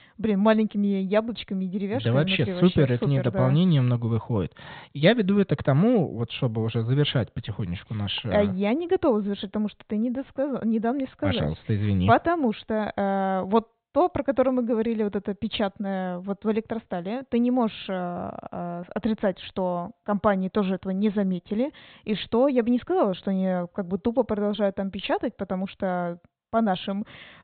блин, маленькими яблочками и деревяшками. Да внутри, вообще, супер, вообще супер, это не дополнение, да. много выходит. Я веду это к тому, вот чтобы уже за завершать потихонечку наш... Я э... не готова завершать, потому что ты не, досказал, не дал мне сказать. Пожалуйста, извини. Потому что э, вот то, про которое мы говорили, вот это печатное, вот в электростале, ты не можешь э, э, отрицать, что компании тоже этого не заметили. И что? Я бы не сказала, что они как бы тупо продолжают там печатать, потому что... По нашим